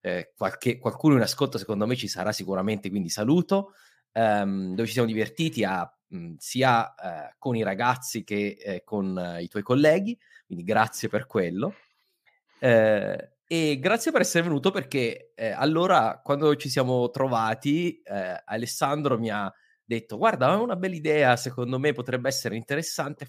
eh, qualche, qualcuno in ascolto secondo me ci sarà sicuramente, quindi saluto, ehm, dove ci siamo divertiti a, mh, sia eh, con i ragazzi che eh, con eh, i tuoi colleghi, quindi grazie per quello. Eh, e grazie per essere venuto perché eh, allora, quando ci siamo trovati, eh, Alessandro mi ha detto, guarda, è una bella idea, secondo me potrebbe essere interessante